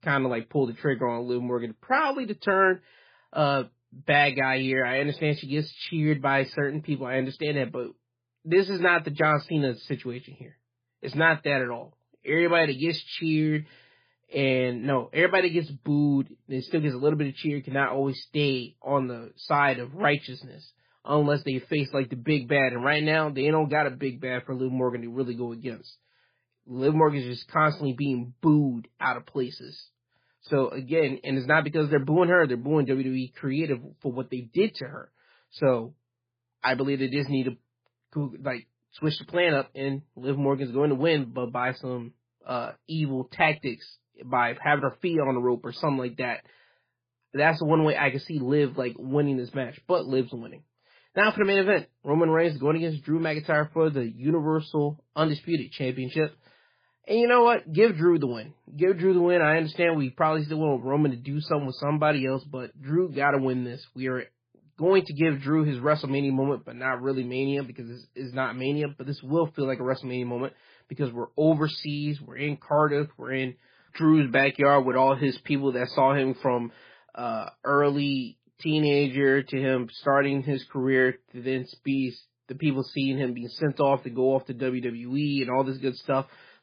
kind of like pull the trigger on Liv Morgan, probably to turn. A uh, Bad guy here. I understand she gets cheered by certain people. I understand that, but this is not the John Cena situation here. It's not that at all. Everybody that gets cheered and no, everybody that gets booed and still gets a little bit of cheer cannot always stay on the side of righteousness unless they face like the big bad. And right now, they don't got a big bad for Liv Morgan to really go against. Liv Morgan is just constantly being booed out of places. So again, and it's not because they're booing her, they're booing WWE Creative for what they did to her. So I believe they just need to like switch the plan up and Liv Morgan's going to win, but by some uh evil tactics, by having her feet on the rope or something like that. That's the one way I can see Liv like winning this match. But Liv's winning. Now for the main event, Roman Reigns going against Drew McIntyre for the Universal Undisputed Championship. And you know what? Give Drew the win. Give Drew the win. I understand we probably still want Roman to do something with somebody else, but Drew got to win this. We are going to give Drew his WrestleMania moment, but not really Mania because this is not Mania. But this will feel like a WrestleMania moment because we're overseas, we're in Cardiff, we're in Drew's backyard with all his people that saw him from uh, early teenager to him starting his career, to then be the people seeing him being sent off to go off to WWE and all this good stuff.